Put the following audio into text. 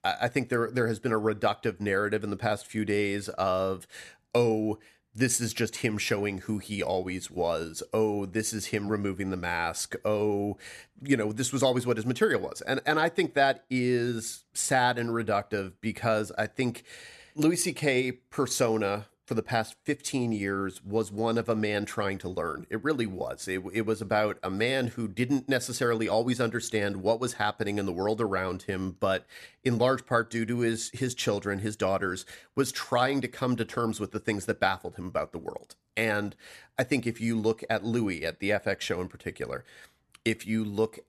I think there there has been a reductive narrative in the past few days of, oh, this is just him showing who he always was. Oh, this is him removing the mask. Oh, you know, this was always what his material was, and and I think that is sad and reductive because I think. Louis C.K. persona for the past fifteen years was one of a man trying to learn. It really was. It, it was about a man who didn't necessarily always understand what was happening in the world around him, but in large part due to his his children, his daughters, was trying to come to terms with the things that baffled him about the world. And I think if you look at Louis at the FX show in particular, if you look